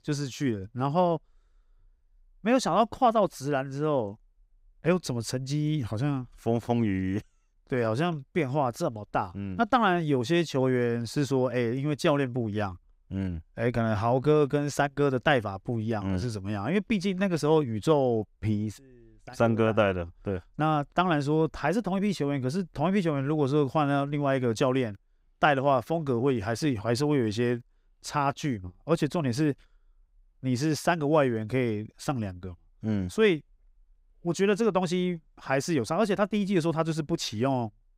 就是去了。然后没有想到跨到直男之后。哎，呦，怎么成绩好像风风雨雨？对，好像变化这么大。嗯，那当然有些球员是说，哎，因为教练不一样。嗯，哎，可能豪哥跟三哥的带法不一样，嗯、还是怎么样？因为毕竟那个时候宇宙皮是三哥,三哥带的。对，那当然说还是同一批球员，可是同一批球员，如果是换了另外一个教练带的话，风格会还是还是会有一些差距嘛？而且重点是你是三个外援可以上两个。嗯，所以。我觉得这个东西还是有伤，而且他第一季的时候，他就是不启用